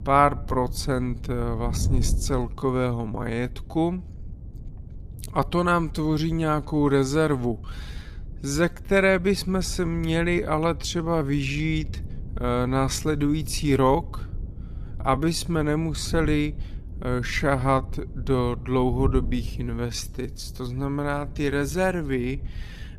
pár procent vlastně z celkového majetku. A to nám tvoří nějakou rezervu ze které bychom se měli ale třeba vyžít následující rok, aby jsme nemuseli šahat do dlouhodobých investic. To znamená, ty rezervy